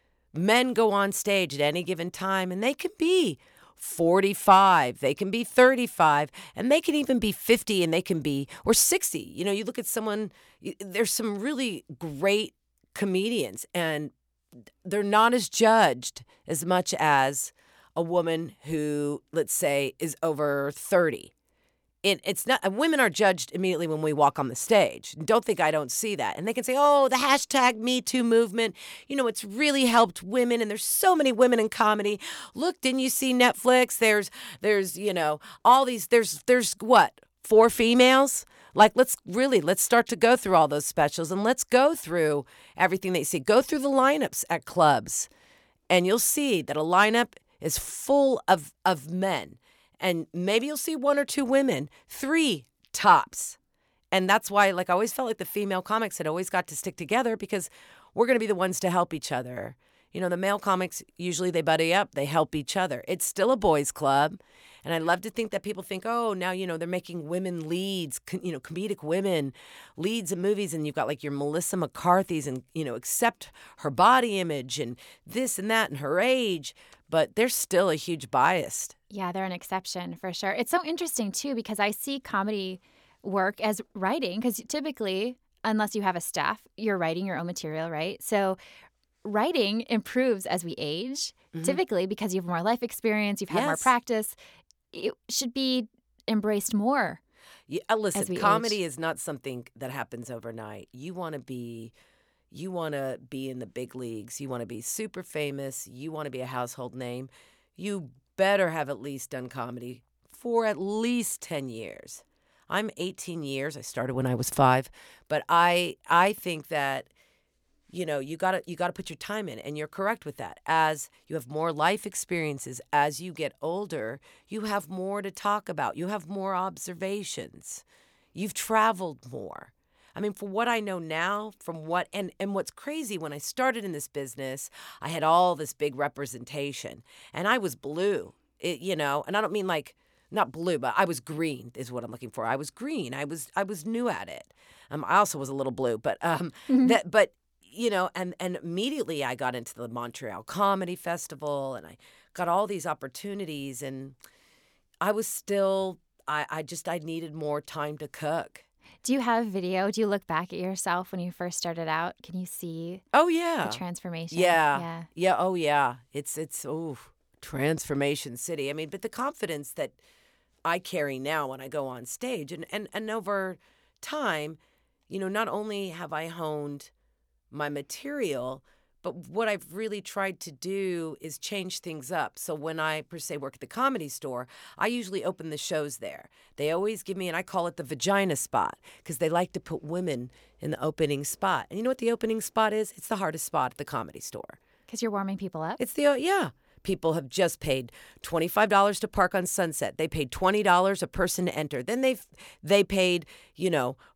men go on stage at any given time, and they can be 45, they can be 35, and they can even be 50, and they can be or 60. You know, you look at someone. There's some really great comedians and. They're not as judged as much as a woman who, let's say, is over 30 and It—it's not. Women are judged immediately when we walk on the stage. Don't think I don't see that. And they can say, "Oh, the hashtag Me Too movement. You know, it's really helped women." And there's so many women in comedy. Look, didn't you see Netflix? There's, there's, you know, all these. There's, there's what four females. Like let's really let's start to go through all those specials and let's go through everything that you see. Go through the lineups at clubs, and you'll see that a lineup is full of of men. And maybe you'll see one or two women, three tops. And that's why, like I always felt like the female comics had always got to stick together because we're gonna be the ones to help each other you know the male comics usually they buddy up they help each other it's still a boys club and i love to think that people think oh now you know they're making women leads co- you know comedic women leads in movies and you've got like your melissa mccarthy's and you know accept her body image and this and that and her age but they're still a huge bias yeah they're an exception for sure it's so interesting too because i see comedy work as writing because typically unless you have a staff you're writing your own material right so Writing improves as we age, Mm -hmm. typically because you have more life experience, you've had more practice. It should be embraced more. Yeah, listen, comedy is not something that happens overnight. You want to be, you want to be in the big leagues. You want to be super famous. You want to be a household name. You better have at least done comedy for at least ten years. I'm eighteen years. I started when I was five, but I I think that you know you got to you got to put your time in and you're correct with that as you have more life experiences as you get older you have more to talk about you have more observations you've traveled more i mean for what i know now from what and, and what's crazy when i started in this business i had all this big representation and i was blue it, you know and i don't mean like not blue but i was green is what i'm looking for i was green i was i was new at it um, i also was a little blue but um mm-hmm. that but you know, and, and immediately I got into the Montreal Comedy Festival, and I got all these opportunities, and I was still, I, I just I needed more time to cook. Do you have video? Do you look back at yourself when you first started out? Can you see? Oh yeah, the transformation. Yeah. yeah, yeah, oh yeah. It's it's oh, transformation city. I mean, but the confidence that I carry now when I go on stage, and and, and over time, you know, not only have I honed. My material, but what I've really tried to do is change things up. So when I per se work at the comedy store, I usually open the shows there. They always give me, and I call it the vagina spot because they like to put women in the opening spot. And you know what the opening spot is? It's the hardest spot at the comedy store. Because you're warming people up. It's the yeah. People have just paid twenty five dollars to park on Sunset. They paid twenty dollars a person to enter. Then they they paid you know